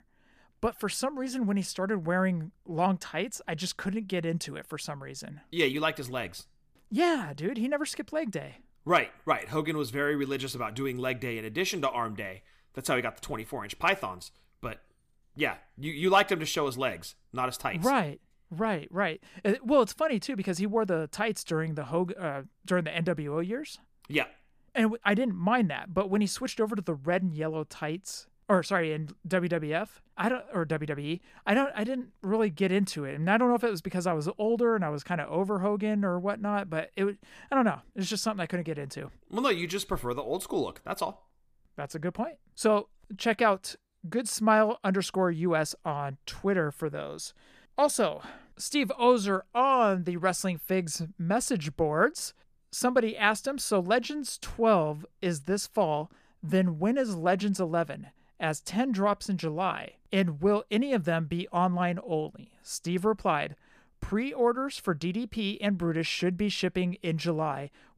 but for some reason when he started wearing long tights, I just couldn't get into it for some reason. Yeah, you liked his legs. Yeah, dude. He never skipped leg day. Right, right. Hogan was very religious about doing leg day in addition to arm day. That's how he got the twenty four inch pythons. But yeah, you, you liked him to show his legs, not his tights. Right. Right, right. It, well, it's funny too because he wore the tights during the Hogan uh, during the NWO years. Yeah, and w- I didn't mind that. But when he switched over to the red and yellow tights, or sorry, in WWF, I don't or WWE, I don't, I didn't really get into it. And I don't know if it was because I was older and I was kind of over Hogan or whatnot. But it was, I don't know. It's just something I couldn't get into. Well, no, you just prefer the old school look. That's all. That's a good point. So check out Good underscore US on Twitter for those. Also, Steve Ozer on the Wrestling Figs message boards. Somebody asked him, So Legends 12 is this fall, then when is Legends 11? As 10 drops in July, and will any of them be online only? Steve replied, Pre orders for DDP and Brutus should be shipping in July,